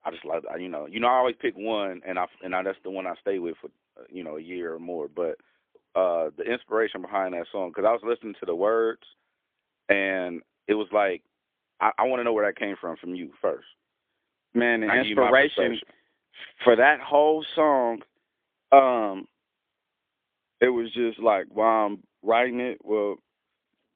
I just like you know, you know, I always pick one, and I, and I, that's the one I stay with for you know a year or more. But uh, the inspiration behind that song, because I was listening to the words, and it was like, I, I want to know where that came from from you first. Man, the now inspiration for that whole song, um, it was just like while I'm writing it,